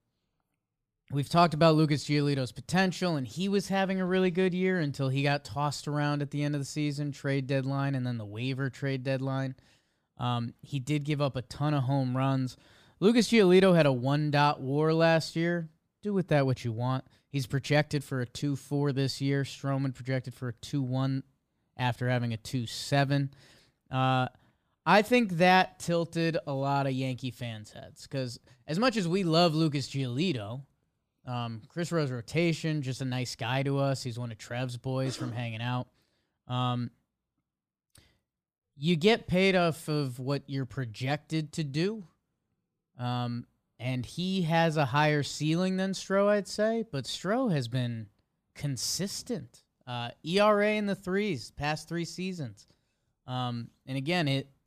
We've talked about Lucas Giolito's potential, and he was having a really good year until he got tossed around at the end of the season trade deadline, and then the waiver trade deadline. Um, he did give up a ton of home runs. Lucas Giolito had a one dot war last year. Do with that what you want. He's projected for a two four this year. Stroman projected for a two one after having a 2-7 uh, i think that tilted a lot of yankee fans' heads because as much as we love lucas giolito um, chris rose rotation just a nice guy to us he's one of trev's boys from hanging out um, you get paid off of what you're projected to do um, and he has a higher ceiling than stro i'd say but stro has been consistent uh, ERA in the 3s past 3 seasons. Um, and again it